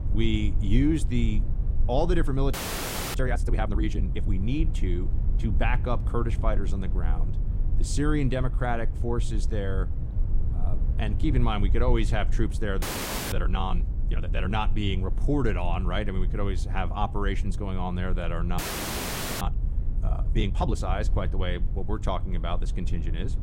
We use the all the different military assets that we have in the region if we need to to back up kurdish fighters on the ground the syrian democratic forces there uh, and keep in mind we could always have troops there that are non you know that, that are not being reported on right i mean we could always have operations going on there that are not uh, being publicized quite the way what we're talking about this contingent is